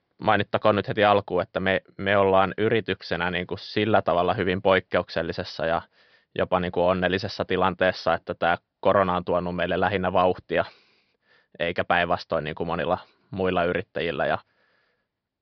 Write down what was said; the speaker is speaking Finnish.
Mainittakoon nyt heti alkuun, että me, me ollaan yrityksenä niin kuin sillä tavalla hyvin poikkeuksellisessa. ja jopa niin kuin onnellisessa tilanteessa, että tämä korona on tuonut meille lähinnä vauhtia, eikä päinvastoin niin kuin monilla muilla yrittäjillä. Ja